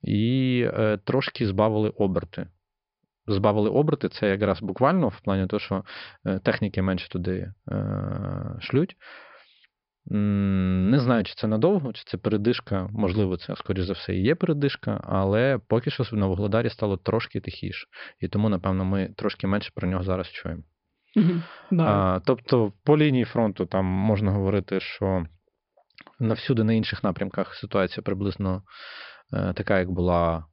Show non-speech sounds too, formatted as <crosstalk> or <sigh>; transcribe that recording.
і трошки збавили оберти. Збавили оберти це якраз буквально, в плані того, що техніки менше туди шлють. Не знаю, чи це надовго, чи це передишка. Можливо, це, скоріш за все, і є передишка, але поки що особливо, в Новогладарі стало трошки тихіше. І тому, напевно, ми трошки менше про нього зараз чуємо. <гум> а, тобто, по лінії фронту там можна говорити, що навсюди, на інших напрямках, ситуація приблизно така, як була.